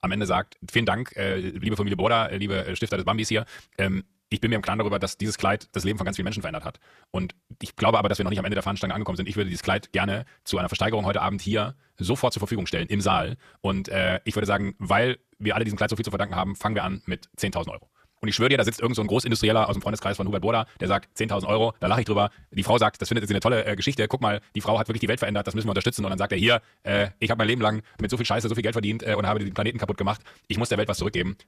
am Ende sagt, vielen Dank, äh, liebe Familie Borda, äh, liebe äh, Stifter des Bambis hier. Ähm, ich bin mir im Klaren darüber, dass dieses Kleid das Leben von ganz vielen Menschen verändert hat. Und ich glaube aber, dass wir noch nicht am Ende der Fahnenstange angekommen sind. Ich würde dieses Kleid gerne zu einer Versteigerung heute Abend hier sofort zur Verfügung stellen im Saal und äh, ich würde sagen, weil wir alle diesem Kleid so viel zu verdanken haben, fangen wir an mit 10.000 Euro. Und ich schwöre dir, da sitzt irgend so ein Großindustrieller aus dem Freundeskreis von Hubert Borda, der sagt 10.000 Euro. Da lache ich drüber. Die Frau sagt, das findet jetzt eine tolle äh, Geschichte. Guck mal, die Frau hat wirklich die Welt verändert. Das müssen wir unterstützen. Und dann sagt er hier, äh, ich habe mein Leben lang mit so viel Scheiße so viel Geld verdient äh, und habe den Planeten kaputt gemacht ich muss der Welt was zurückgeben,